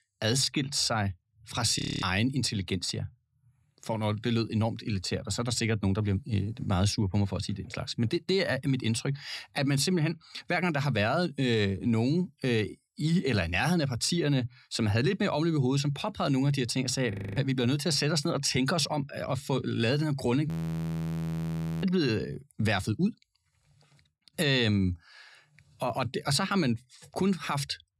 adskilt sig fra sin egen intelligens her. Ja. For når det lød enormt elitært, og så er der sikkert nogen, der bliver meget sure på mig for at sige den slags. Men det, det er mit indtryk, at man simpelthen, hver gang der har været øh, nogen øh, i eller i nærheden af partierne, som havde lidt mere omløb i hovedet, som påpegede nogle af de her ting og sagde, her, vi bliver nødt til at sætte os ned og tænke os om at få lavet den her grundlæggende er det blevet ud. Øhm, og, og, det, og så har man kun haft